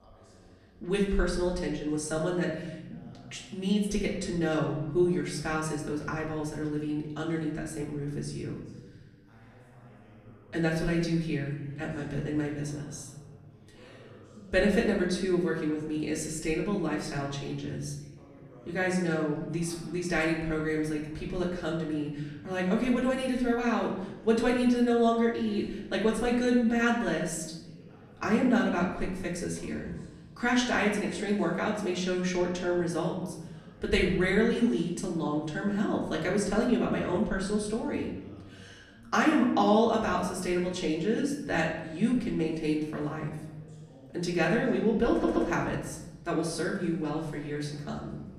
with personal attention with someone that needs to get to know who your spouse is, those eyeballs that are living underneath that same roof as you. And that's what I do here at my in my business. Benefit number 2 of working with me is sustainable lifestyle changes. You guys know these these dieting programs like people that come to me are like, "Okay, what do I need to throw out? What do I need to no longer eat? Like what's my good and bad list?" I am not about quick fixes here. Crash diets and extreme workouts may show short term results, but they rarely lead to long term health. Like I was telling you about my own personal story, I am all about sustainable changes that you can maintain for life. And together we will build habits that will serve you well for years to come.